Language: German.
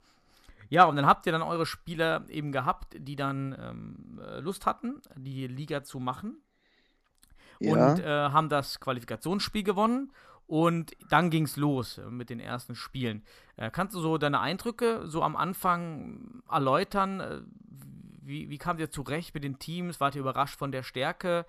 Ja, und dann habt ihr dann eure Spieler eben gehabt, die dann ähm, Lust hatten, die Liga zu machen. Und äh, haben das Qualifikationsspiel gewonnen. Und dann ging's los mit den ersten Spielen. Kannst du so deine Eindrücke so am Anfang erläutern? Wie, wie kam ihr zurecht mit den Teams? Wart ihr überrascht von der Stärke,